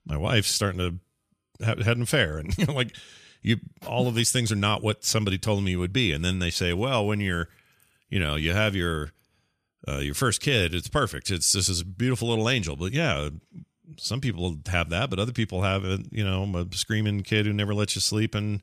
my wife's starting to have had an affair and you know, like you all of these things are not what somebody told me it would be and then they say well when you're you know you have your uh, your first kid it's perfect it's this is a beautiful little angel but yeah some people have that but other people have it. you know I'm a screaming kid who never lets you sleep and